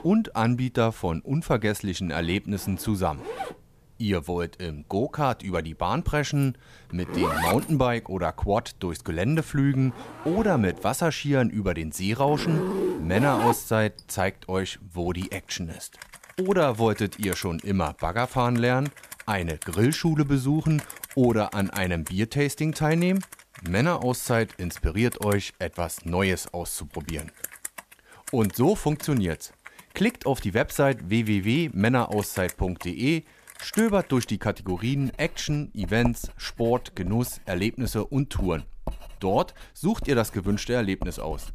und Anbieter von unvergesslichen Erlebnissen zusammen. Ihr wollt im Go-Kart über die Bahn preschen, mit dem Mountainbike oder Quad durchs Gelände flügen oder mit Wasserschieren über den See rauschen? Männerauszeit zeigt euch, wo die Action ist. Oder wolltet ihr schon immer Bagger fahren lernen? eine Grillschule besuchen oder an einem Biertasting teilnehmen? Männerauszeit inspiriert euch, etwas Neues auszuprobieren. Und so funktioniert's. Klickt auf die Website www.männerauszeit.de, stöbert durch die Kategorien Action, Events, Sport, Genuss, Erlebnisse und Touren. Dort sucht ihr das gewünschte Erlebnis aus.